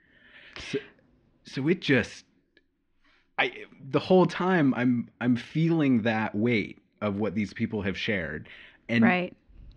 so so it just I the whole time I'm I'm feeling that weight of what these people have shared. And right.